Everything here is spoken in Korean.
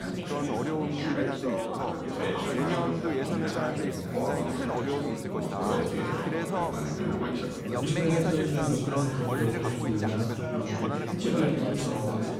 좀 그런 어려움들이 다들 있어서 내년도 예산을 짜는 데 있어서 굉장히 큰 어려움이 있을 것이다. 그래서 연맹이 사실상 그런 권리를 갖고 있지 않음에도 불구하고, 권한을 갖고 있지 않음에도 불구하고,